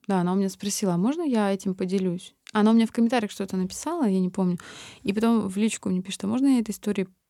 Да, она у меня спросила, а можно я этим поделюсь? Она у меня в комментариях что-то написала, я не помню. И потом в личку мне пишет, а можно я этой историей